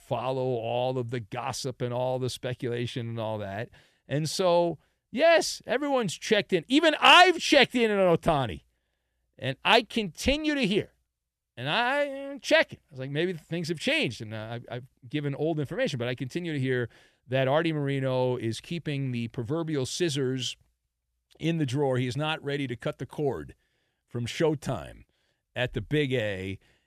follow all of the gossip and all the speculation and all that. And so, yes, everyone's checked in. Even I've checked in on Otani. And I continue to hear, and I'm checking. I was check it. like, maybe things have changed and I've, I've given old information, but I continue to hear that Artie Marino is keeping the proverbial scissors in the drawer. He is not ready to cut the cord from Showtime at the Big A.